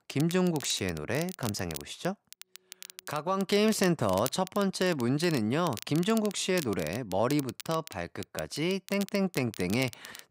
김종국 씨의 노래 감상해 보시죠. 가왕 게임 센터 첫 번째 문제는요. 김종국 씨의 노래 머리부터 발끝까지 땡땡땡땡에